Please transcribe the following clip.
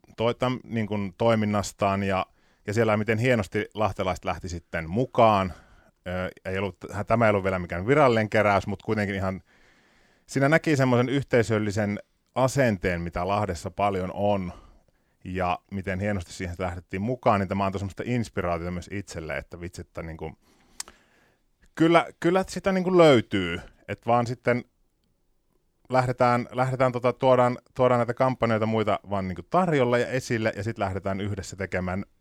toita, niin toiminnastaan ja, ja siellä miten hienosti lahtelaiset lähti sitten mukaan. Ei ollut, tämä ei ollut vielä mikään virallinen keräys, mutta kuitenkin ihan siinä näki semmoisen yhteisöllisen asenteen, mitä Lahdessa paljon on ja miten hienosti siihen lähdettiin mukaan, niin tämä on sellaista inspiraatiota myös itselle, että vitsi, niin kyllä, kyllä sitä niin kuin löytyy, että vaan sitten lähdetään, lähdetään tota, tuodaan, tuodaan näitä kampanjoita muita vaan niin kuin tarjolla ja esille, ja sitten lähdetään yhdessä tekemään.